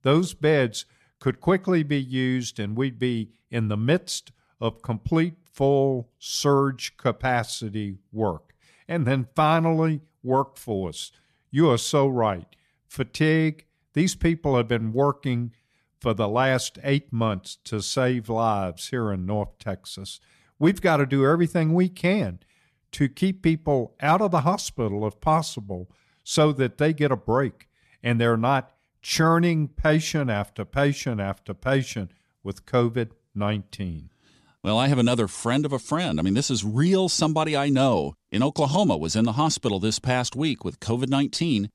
those beds could quickly be used and we'd be in the midst of complete full surge capacity work. And then finally, workforce. You are so right. Fatigue, these people have been working for the last eight months to save lives here in North Texas. We've got to do everything we can to keep people out of the hospital if possible so that they get a break and they're not churning patient after patient after patient with COVID 19. Well, I have another friend of a friend. I mean, this is real somebody I know. in Oklahoma was in the hospital this past week with COVID-19,